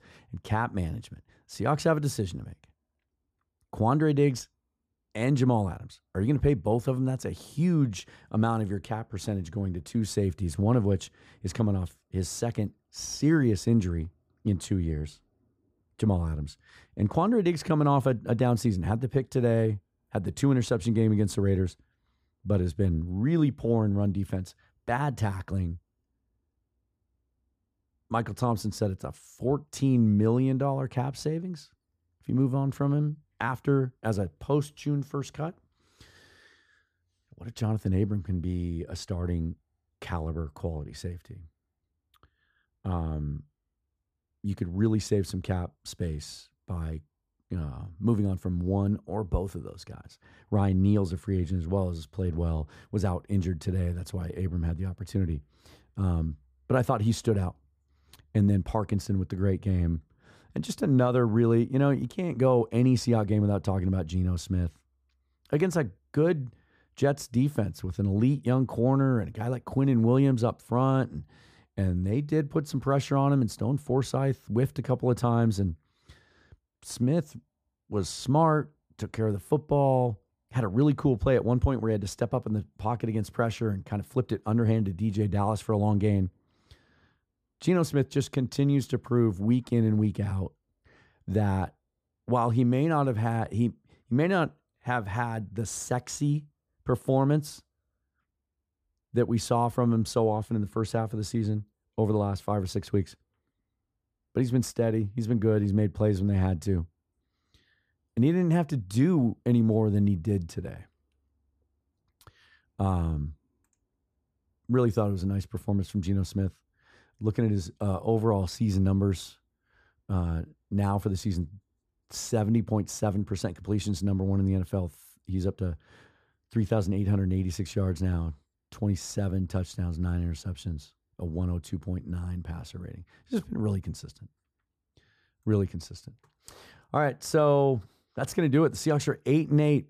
and cap management. Seahawks have a decision to make. Quandre Diggs and Jamal Adams. Are you going to pay both of them? That's a huge amount of your cap percentage going to two safeties, one of which is coming off his second serious injury in two years, Jamal Adams. And Quandre Diggs coming off a, a down season, had the pick today, had the two interception game against the Raiders, but has been really poor in run defense, bad tackling. Michael Thompson said it's a $14 million cap savings if you move on from him after as a post-june first cut what if jonathan abram can be a starting caliber quality safety Um, you could really save some cap space by you know, moving on from one or both of those guys ryan neal's a free agent as well as has played well was out injured today that's why abram had the opportunity um, but i thought he stood out and then parkinson with the great game and just another really, you know, you can't go any Seattle game without talking about Geno Smith against a good Jets defense with an elite young corner and a guy like Quinn and Williams up front. And, and they did put some pressure on him and Stone Forsyth whiffed a couple of times. And Smith was smart, took care of the football, had a really cool play at one point where he had to step up in the pocket against pressure and kind of flipped it underhand to DJ Dallas for a long game. Geno Smith just continues to prove week in and week out that while he may not have had he, he may not have had the sexy performance that we saw from him so often in the first half of the season over the last five or six weeks. But he's been steady. He's been good. He's made plays when they had to. And he didn't have to do any more than he did today. Um really thought it was a nice performance from Geno Smith. Looking at his uh, overall season numbers uh, now for the season, 70.7% completions, number one in the NFL. He's up to 3,886 yards now, 27 touchdowns, nine interceptions, a 102.9 passer rating. He's just been really consistent, really consistent. All right, so that's going to do it. The Seahawks are eight and eight.